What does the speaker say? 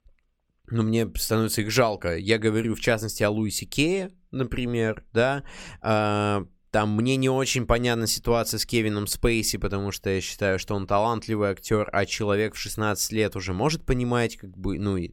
ну, мне становится их жалко. Я говорю, в частности, о Луисе Кее, например, да, э, там мне не очень понятна ситуация с Кевином Спейси, потому что я считаю, что он талантливый актер, а человек в 16 лет уже может понимать, как бы, ну и